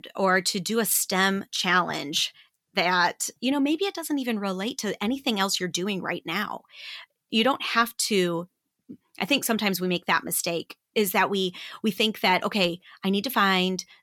or to do a stem challenge that you know maybe it doesn't even relate to anything else you're doing right now. You don't have to I think sometimes we make that mistake is that we we think that okay I need to find